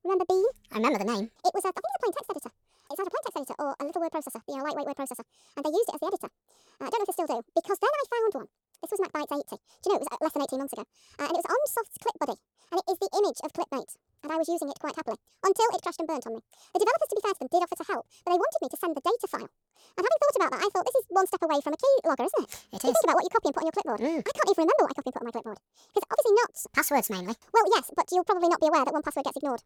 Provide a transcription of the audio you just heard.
Remember Bean? I remember the name. It was a, I think it's a plain text editor. It's either a plain text editor or a little word processor, you know, a lightweight word processor. And they used it as the editor. Uh, I don't know if they still do because then I found one. This was MacBytes eighty. Do you know it was less than eighteen months ago, uh, and it was on Soft's Clip Buddy. And it is the image of Clipmate. And I was using it quite happily until it crashed and burnt on me. The developers, to be fair to them, did offer to help, but they wanted me to send the data file. And having thought about that, I thought this is one step away from a keylogger, isn't it? It is. If you think about what you copy and put on your clipboard. Mm. I can't even remember what I copy and put on my clipboard. Because obviously, not passwords mainly. Well, yes, but you'll probably not be aware that one password gets ignored.